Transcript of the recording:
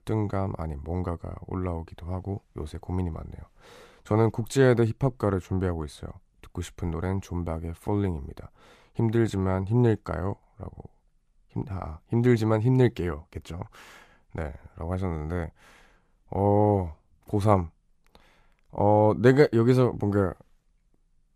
아닌 뭔가가 올라오기도 하고 요새 고민이 많네요. 저는 국제에도 힙합가를 준비하고 있어요. 듣고 싶은 노래는 존박의 f 링입니다 힘들지만 힘낼까요?라고 힘다 아, 힘들지만 힘낼게요,겠죠? 네라고 하셨는데 어 고삼 어 내가 여기서 뭔가